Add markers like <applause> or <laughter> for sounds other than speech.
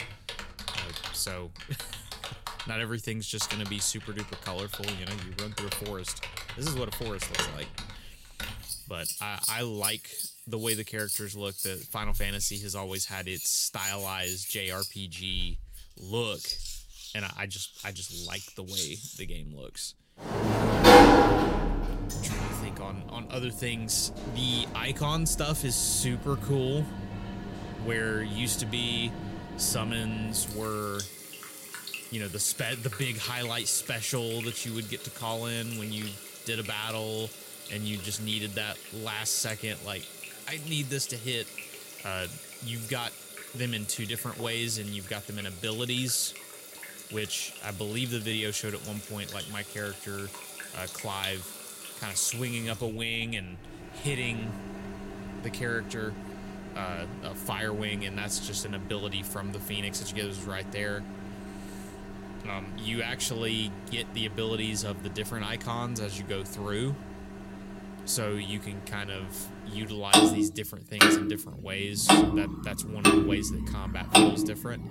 uh so <laughs> not everything's just going to be super duper colorful you know you run through a forest this is what a forest looks like but i, I like the way the characters look the final fantasy has always had its stylized jrpg look and i, I just i just like the way the game looks I'm trying to think on on other things the icon stuff is super cool where used to be summons were you know, the spe- the big highlight special that you would get to call in when you did a battle and you just needed that last second, like, I need this to hit. Uh, you've got them in two different ways, and you've got them in abilities, which I believe the video showed at one point, like, my character, uh, Clive, kind of swinging up a wing and hitting the character, uh, a fire wing, and that's just an ability from the Phoenix that you get right there. Um, you actually get the abilities of the different icons as you go through, so you can kind of utilize these different things in different ways. That that's one of the ways that combat feels different